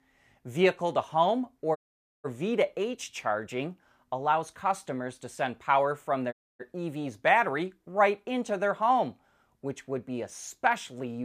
Vehicle to home or V to H charging allows customers to send power from their EV's battery right into their home, which would be especially